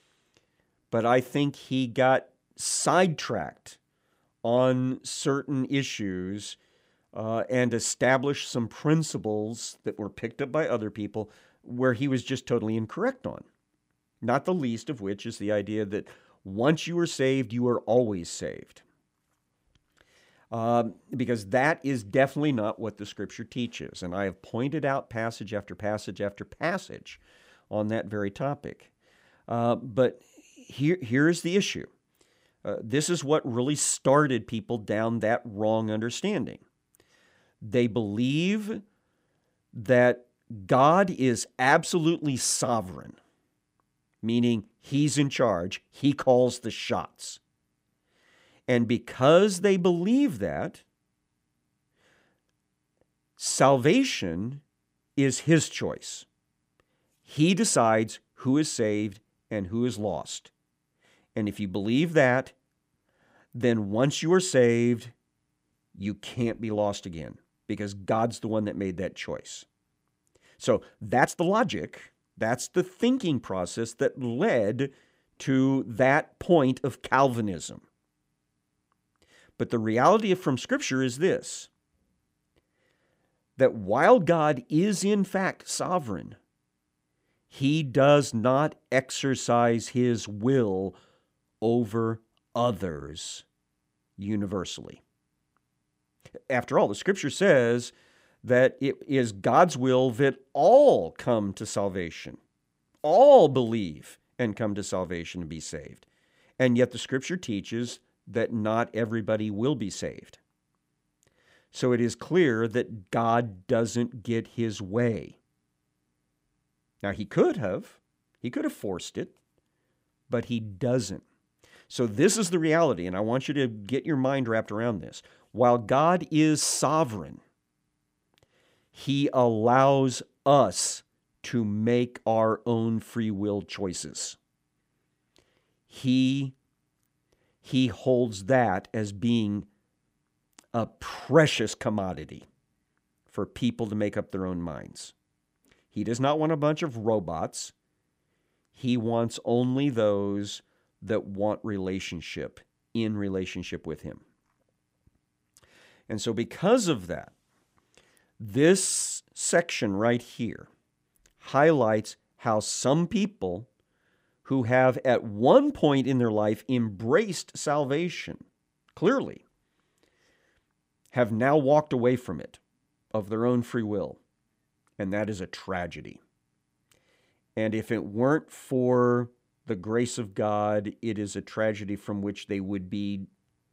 but i think he got sidetracked on certain issues uh, and established some principles that were picked up by other people where he was just totally incorrect on not the least of which is the idea that once you are saved you are always saved uh, because that is definitely not what the scripture teaches. And I have pointed out passage after passage after passage on that very topic. Uh, but he- here's the issue uh, this is what really started people down that wrong understanding. They believe that God is absolutely sovereign, meaning he's in charge, he calls the shots. And because they believe that, salvation is his choice. He decides who is saved and who is lost. And if you believe that, then once you are saved, you can't be lost again because God's the one that made that choice. So that's the logic, that's the thinking process that led to that point of Calvinism. But the reality from Scripture is this that while God is in fact sovereign, he does not exercise his will over others universally. After all, the Scripture says that it is God's will that all come to salvation, all believe and come to salvation and be saved. And yet the Scripture teaches. That not everybody will be saved. So it is clear that God doesn't get his way. Now, he could have, he could have forced it, but he doesn't. So this is the reality, and I want you to get your mind wrapped around this. While God is sovereign, he allows us to make our own free will choices. He he holds that as being a precious commodity for people to make up their own minds. He does not want a bunch of robots. He wants only those that want relationship in relationship with him. And so, because of that, this section right here highlights how some people. Who have at one point in their life embraced salvation, clearly, have now walked away from it of their own free will. And that is a tragedy. And if it weren't for the grace of God, it is a tragedy from which they would be